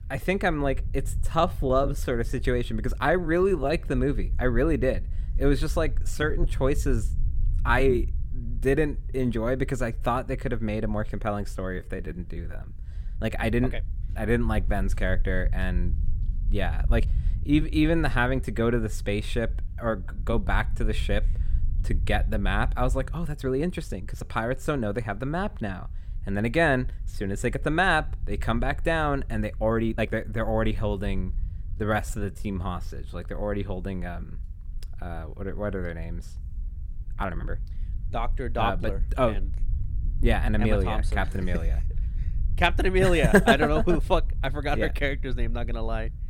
I think I'm like it's tough love sort of situation because I really like the movie. I really did. It was just like certain choices. I. Didn't enjoy because I thought they could have made a more compelling story if they didn't do them. Like I didn't, okay. I didn't like Ben's character, and yeah, like even even the having to go to the spaceship or go back to the ship to get the map. I was like, oh, that's really interesting because the pirates don't know they have the map now. And then again, as soon as they get the map, they come back down and they already like they're they're already holding the rest of the team hostage. Like they're already holding um, uh, what are, what are their names? I don't remember. Doctor Doppler uh, but, oh, and yeah and Amelia Captain Amelia Captain Amelia I don't know who the fuck I forgot yeah. her character's name not gonna lie